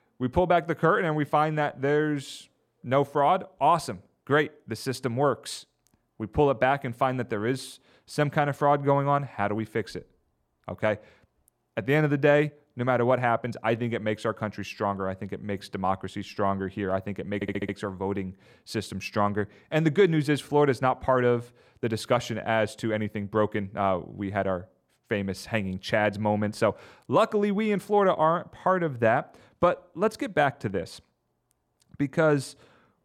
we pull back the curtain and we find that there's no fraud. Awesome. Great. The system works. We pull it back and find that there is some kind of fraud going on. How do we fix it? Okay. At the end of the day, no matter what happens i think it makes our country stronger i think it makes democracy stronger here i think it makes our voting system stronger and the good news is florida is not part of the discussion as to anything broken uh, we had our famous hanging chads moment so luckily we in florida aren't part of that but let's get back to this because